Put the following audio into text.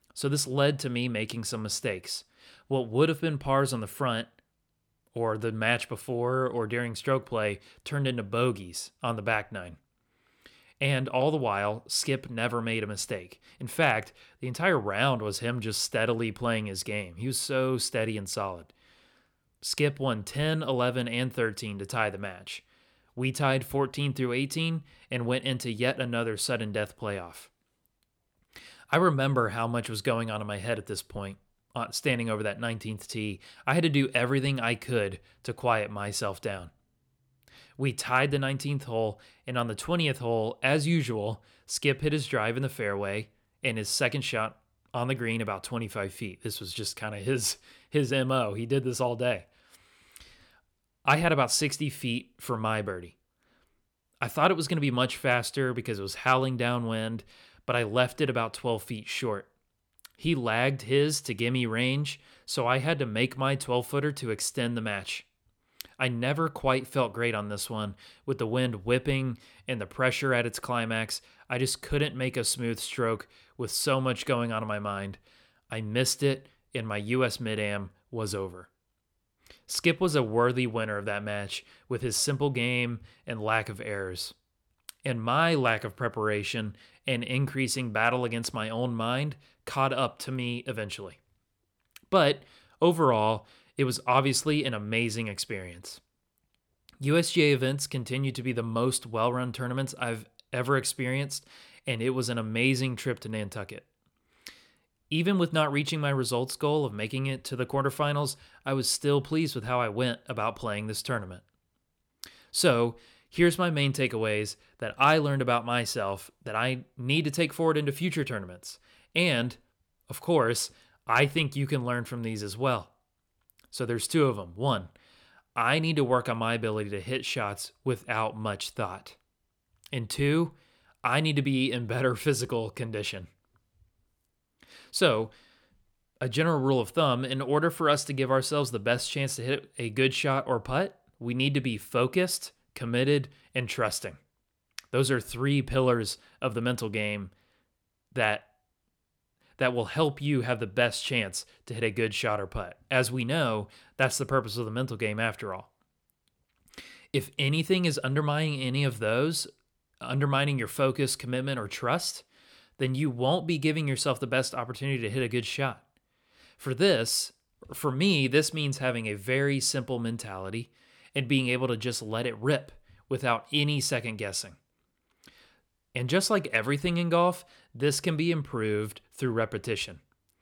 So, this led to me making some mistakes. What would have been pars on the front, or the match before, or during stroke play, turned into bogeys on the back nine. And all the while, Skip never made a mistake. In fact, the entire round was him just steadily playing his game. He was so steady and solid. Skip won 10, 11, and 13 to tie the match. We tied 14 through 18 and went into yet another sudden death playoff. I remember how much was going on in my head at this point, standing over that 19th tee. I had to do everything I could to quiet myself down. We tied the 19th hole, and on the 20th hole, as usual, Skip hit his drive in the fairway and his second shot on the green about 25 feet. This was just kind of his his MO. He did this all day. I had about 60 feet for my birdie. I thought it was going to be much faster because it was howling downwind, but I left it about 12 feet short. He lagged his to gimme range, so I had to make my 12 footer to extend the match. I never quite felt great on this one with the wind whipping and the pressure at its climax. I just couldn't make a smooth stroke with so much going on in my mind. I missed it, and my US mid-AM was over. Skip was a worthy winner of that match with his simple game and lack of errors. And my lack of preparation and increasing battle against my own mind caught up to me eventually. But overall, it was obviously an amazing experience. USGA events continue to be the most well run tournaments I've ever experienced, and it was an amazing trip to Nantucket. Even with not reaching my results goal of making it to the quarterfinals, I was still pleased with how I went about playing this tournament. So, here's my main takeaways that I learned about myself that I need to take forward into future tournaments. And, of course, I think you can learn from these as well. So, there's two of them. One, I need to work on my ability to hit shots without much thought. And two, I need to be in better physical condition. So, a general rule of thumb in order for us to give ourselves the best chance to hit a good shot or putt, we need to be focused, committed, and trusting. Those are three pillars of the mental game that that will help you have the best chance to hit a good shot or putt. As we know, that's the purpose of the mental game after all. If anything is undermining any of those, undermining your focus, commitment or trust, then you won't be giving yourself the best opportunity to hit a good shot. For this, for me, this means having a very simple mentality and being able to just let it rip without any second guessing. And just like everything in golf, this can be improved through repetition.